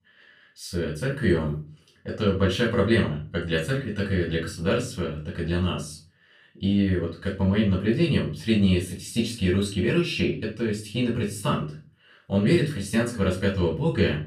с церковью, это большая проблема, как для церкви, так и для государства, так и для нас. И вот, как по моим наблюдениям, среднестатистический русский верующий это стихийный протестант. Он верит в христианского распятого Бога,